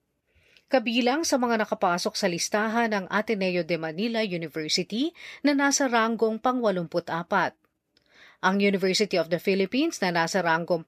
Kabilang sa mga nakapasok sa listahan ng Ateneo de Manila University na nasa ranggong pang-84. Ang University of the Philippines na nasa ranggong